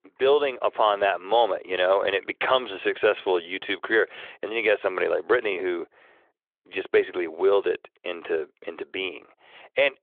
building upon that moment, you know, and it becomes a successful YouTube career. And then you got somebody like Brittany who just basically willed it into into being, and